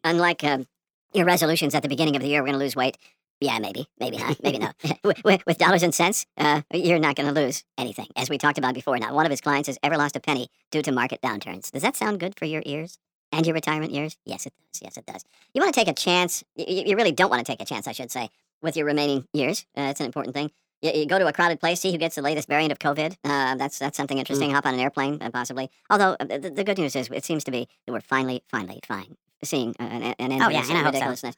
Unlike um, your resolutions at the beginning of the year, we're going to lose weight. Yeah, maybe. Maybe not. maybe no. With dollars and cents, uh, you're not going to lose anything. As we talked about before, not one of his clients has ever lost a penny due to market downturns. Does that sound good for your ears and your retirement years? Yes, it does. Yes, it does. You want to take a chance. You, you, you really don't want to take a chance, I should say, with your remaining years. Uh, it's an important thing. You, you go to a crowded place, see who gets the latest variant of COVID. Uh, that's that's something interesting. Mm-hmm. Hop on an airplane, uh, possibly. Although uh, the, the good news is it seems to be that we're finally, finally fine seeing uh, an, an end oh, to yeah, this and ridiculousness.